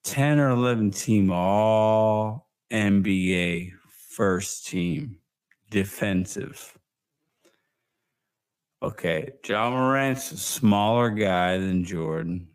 10 or 11 team, all NBA, first team, defensive. Okay. John Morant's a smaller guy than Jordan.